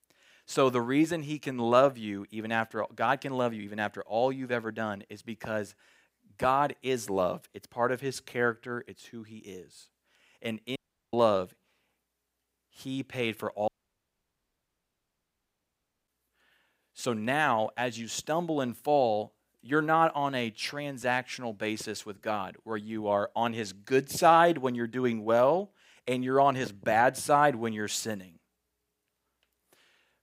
So, the reason he can love you even after, all, God can love you even after all you've ever done is because God is love. It's part of his character, it's who he is. And in love, he paid for all So, now as you stumble and fall, you're not on a transactional basis with God where you are on his good side when you're doing well and you're on his bad side when you're sinning.